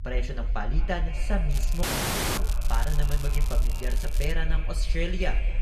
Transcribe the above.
presyo ng palitan sa mismong araw para naman maging pamilyar sa pera ng Australia.